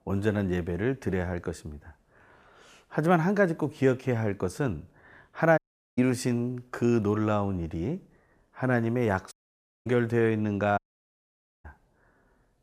온전한 예배를 드려야 할 것입니다. 하지만 한 가지 꼭 기억해야 할 것은 하나님이 이루신 그 놀라운 일이 하나님의 약속과 연결되어 있는가라는 것입니다.